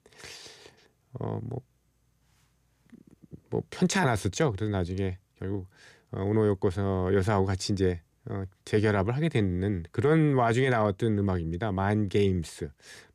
뭐~ 뭐~ 편치 않았었죠 그래서 나중에 결국 오노 여고사 여사하고 같이 이제 재결합을 하게 되는 그런 와중에 나왔던 음악입니다. 마인 게임스,